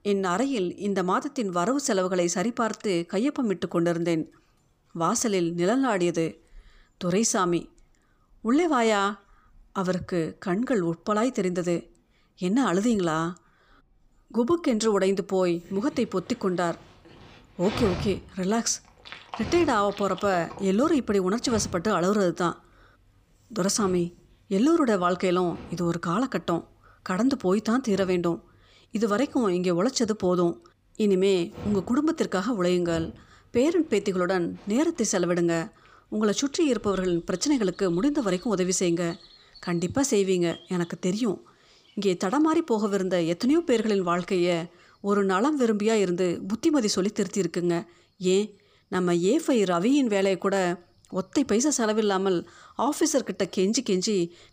என் அறையில் இந்த மாதத்தின் வரவு செலவுகளை சரிபார்த்து கையொப்பமிட்டு கொண்டிருந்தேன் வாசலில் நிழல் ஆடியது துரைசாமி உள்ளே வாயா அவருக்கு கண்கள் உட்பலாய் தெரிந்தது என்ன அழுதீங்களா என்று உடைந்து போய் முகத்தை பொத்திக் கொண்டார் ஓகே ஓகே ரிலாக்ஸ் ரிட்டையர்ட் ஆக போகிறப்ப எல்லோரும் இப்படி உணர்ச்சி வசப்பட்டு துரைசாமி தான் துரசாமி எல்லோருடைய வாழ்க்கையிலும் இது ஒரு காலகட்டம் கடந்து போய் தான் தீர வேண்டும் இது வரைக்கும் இங்கே உழைச்சது போதும் இனிமே உங்கள் குடும்பத்திற்காக உழையுங்கள் பேரன் பேத்திகளுடன் நேரத்தை செலவிடுங்க உங்களை சுற்றி இருப்பவர்களின் பிரச்சனைகளுக்கு முடிந்த வரைக்கும் உதவி செய்யுங்க கண்டிப்பாக செய்வீங்க எனக்கு தெரியும் இங்கே தடமாறி போகவிருந்த எத்தனையோ பேர்களின் வாழ்க்கையை ஒரு நலம் விரும்பியா இருந்து புத்திமதி சொல்லி திருத்தியிருக்குங்க ஏன் நம்ம ஏஃபை ரவியின் வேலையை கூட ஒத்தை பைசா செலவில்லாமல் ஆஃபீஸர்கிட்ட கெஞ்சி கெஞ்சி